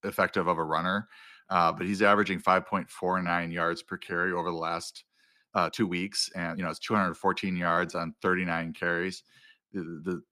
effective of a runner. Uh, but he's averaging five point four nine yards per carry over the last. Uh, two weeks, and you know, it's 214 yards on 39 carries. The, the